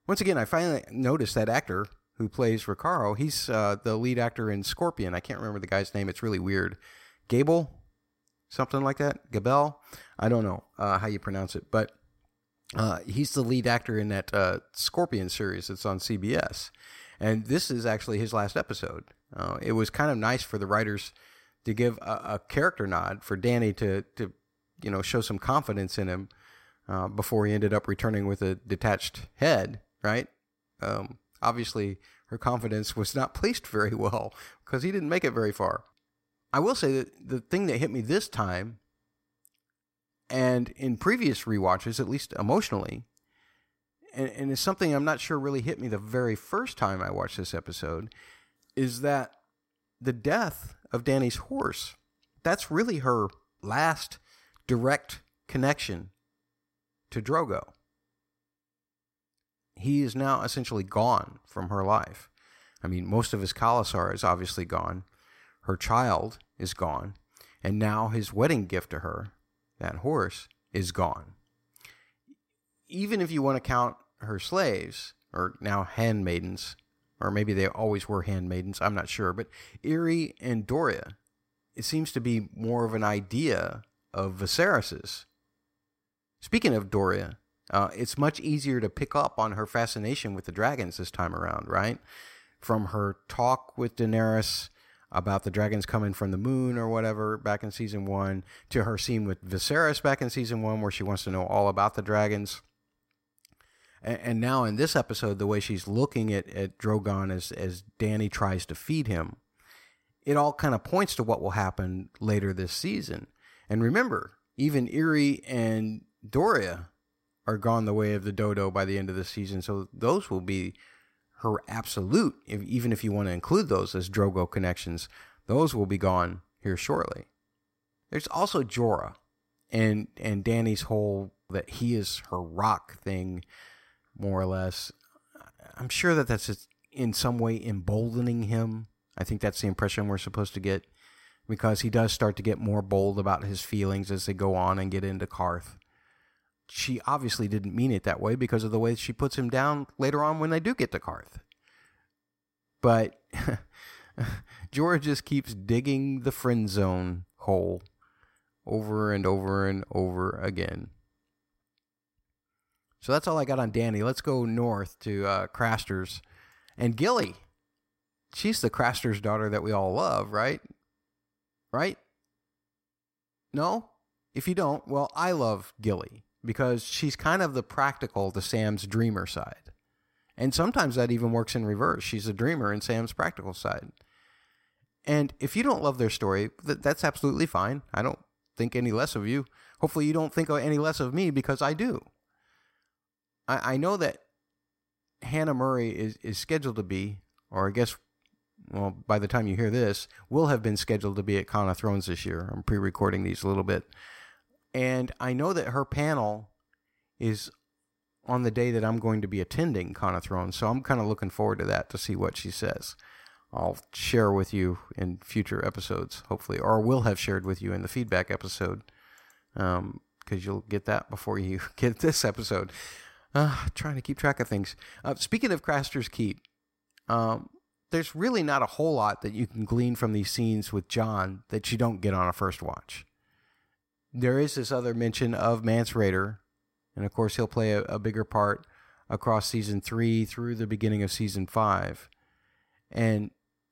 Once again, I finally noticed that actor who plays Ricaro, he's uh, the lead actor in Scorpion. I can't remember the guy's name, it's really weird. Gable? Something like that? Gabelle? I don't know uh, how you pronounce it, but. Uh, he's the lead actor in that uh, Scorpion series that's on CBS, and this is actually his last episode. Uh, it was kind of nice for the writers to give a, a character nod for Danny to, to you know show some confidence in him uh, before he ended up returning with a detached head. Right? Um, obviously, her confidence was not placed very well because he didn't make it very far. I will say that the thing that hit me this time. And in previous rewatches, at least emotionally, and, and it's something I'm not sure really hit me the very first time I watched this episode, is that the death of Danny's horse, that's really her last direct connection to Drogo. He is now essentially gone from her life. I mean, most of his Kalasar is obviously gone. Her child is gone. And now his wedding gift to her. That horse is gone. Even if you want to count her slaves, or now handmaidens, or maybe they always were handmaidens, I'm not sure, but Eerie and Doria, it seems to be more of an idea of Viserys's. Speaking of Doria, uh, it's much easier to pick up on her fascination with the dragons this time around, right? From her talk with Daenerys. About the dragons coming from the moon, or whatever, back in season one, to her scene with Viserys back in season one, where she wants to know all about the dragons. And, and now, in this episode, the way she's looking at, at Drogon as, as Danny tries to feed him, it all kind of points to what will happen later this season. And remember, even Eerie and Doria are gone the way of the dodo by the end of the season, so those will be. Her absolute, even if you want to include those as Drogo connections, those will be gone here shortly. There's also Jorah, and and Danny's whole that he is her rock thing, more or less. I'm sure that that's in some way emboldening him. I think that's the impression we're supposed to get, because he does start to get more bold about his feelings as they go on and get into Karth. She obviously didn't mean it that way because of the way she puts him down later on when they do get to Karth. But George just keeps digging the friend zone hole over and over and over again. So that's all I got on Danny. Let's go north to uh, Crasters and Gilly. She's the Crasters daughter that we all love, right? Right? No? If you don't, well, I love Gilly. Because she's kind of the practical, the Sam's dreamer side. And sometimes that even works in reverse. She's a dreamer in Sam's practical side. And if you don't love their story, th- that's absolutely fine. I don't think any less of you. Hopefully you don't think any less of me because I do. I, I know that Hannah Murray is-, is scheduled to be, or I guess, well, by the time you hear this, will have been scheduled to be at Con of Thrones this year. I'm pre-recording these a little bit. And I know that her panel is on the day that I'm going to be attending Con of Thrones. So I'm kind of looking forward to that to see what she says. I'll share with you in future episodes, hopefully. Or will have shared with you in the feedback episode. Because um, you'll get that before you get this episode. Uh, trying to keep track of things. Uh, speaking of Craster's Keep. Um, there's really not a whole lot that you can glean from these scenes with John that you don't get on a first watch. There is this other mention of Mance Raider, and of course he'll play a, a bigger part across season three through the beginning of season five. And